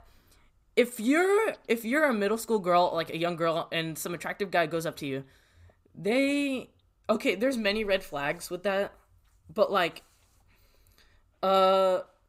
if you're if you're a middle school girl, like a young girl, and some attractive guy goes up to you, they okay. There's many red flags with that, but like uh